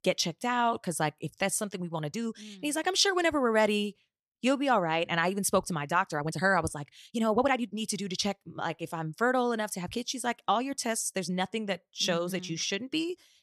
get checked out because, like, if that's something we want to do. Mm. And he's like, I'm sure whenever we're ready, you'll be all right. And I even spoke to my doctor. I went to her. I was like, you know, what would I do, need to do to check? Like, if I'm fertile enough to have kids? She's like, all your tests, there's nothing that shows mm-hmm. that you shouldn't be.